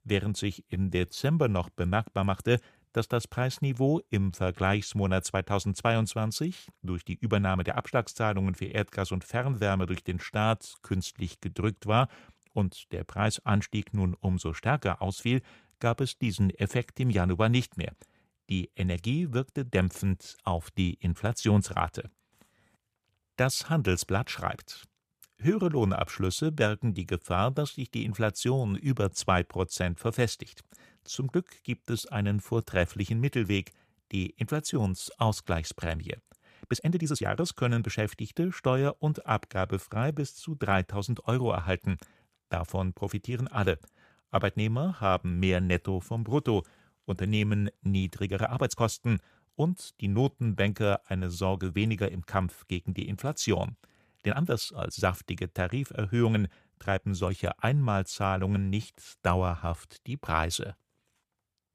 Während sich im Dezember noch bemerkbar machte, dass das Preisniveau im Vergleichsmonat 2022 durch die Übernahme der Abschlagszahlungen für Erdgas und Fernwärme durch den Staat künstlich gedrückt war und der Preisanstieg nun umso stärker ausfiel, gab es diesen Effekt im Januar nicht mehr. Die Energie wirkte dämpfend auf die Inflationsrate. Das Handelsblatt schreibt: Höhere Lohnabschlüsse bergen die Gefahr, dass sich die Inflation über 2% verfestigt. Zum Glück gibt es einen vortrefflichen Mittelweg, die Inflationsausgleichsprämie. Bis Ende dieses Jahres können Beschäftigte steuer- und abgabefrei bis zu 3000 Euro erhalten. Davon profitieren alle. Arbeitnehmer haben mehr Netto vom Brutto, Unternehmen niedrigere Arbeitskosten und die Notenbanker eine Sorge weniger im Kampf gegen die Inflation, denn anders als saftige Tariferhöhungen treiben solche Einmalzahlungen nicht dauerhaft die Preise.